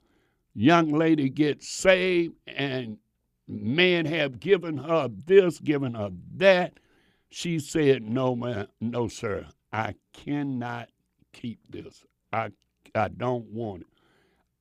Young lady gets saved, and man have given her this, given her that. She said, "No man, no sir, I cannot keep this. I I don't want it.